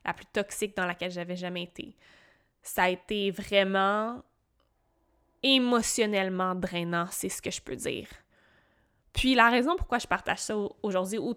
la plus toxique dans laquelle j'avais jamais été. Ça a été vraiment émotionnellement drainant, c'est ce que je peux dire. Puis la raison pourquoi je partage ça aujourd'hui,